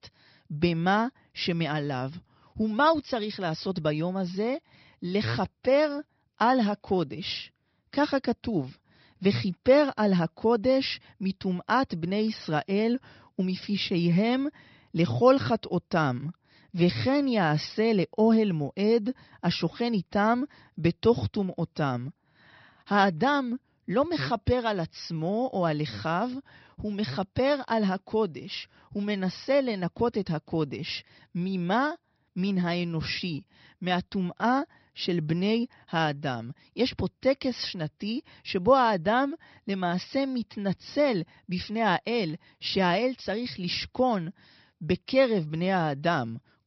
במה שמעליו. ומה הוא צריך לעשות ביום הזה? לחפר על הקודש. ככה כתוב, וחיפר על הקודש מטומאת בני ישראל ומפשעיהם לכל חטאותם. וכן יעשה לאוהל מועד השוכן איתם בתוך טומאותם. האדם לא מכפר על עצמו או על אחיו, הוא מכפר על הקודש, הוא מנסה לנקות את הקודש. ממה? מן האנושי, מהטומאה של בני האדם. יש פה טקס שנתי שבו האדם למעשה מתנצל בפני האל, שהאל צריך לשכון בקרב בני האדם.